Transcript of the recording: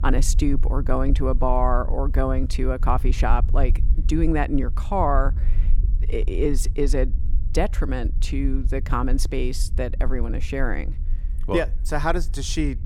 on a stoop or going to a bar or going to a coffee shop. Like doing that in your car is is a detriment to the common space that everyone is sharing. Well, yeah. so how does does she